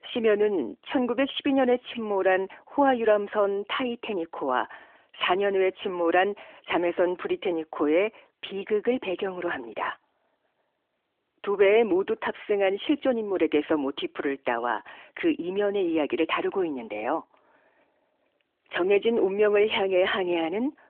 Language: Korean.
시면은 1912년에 침몰한 호아유람선 타이테니코와 4년 후에 침몰한 자해선 브리테니코의 비극을 배경으로 합니다. 두 배에 모두 탑승한 실존 인물에게서 모티프를 따와 그 이면의 이야기를 다루고 있는데요. 정해진 운명을 향해 항해하는